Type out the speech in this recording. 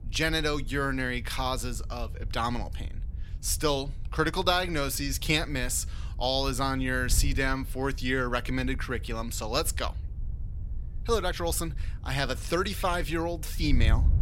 genitourinary causes of abdominal pain. Still, critical diagnoses can't miss. All is on your CDEM fourth year recommended curriculum. So let's go. Hello, Dr. Olson. I have a 35 year old female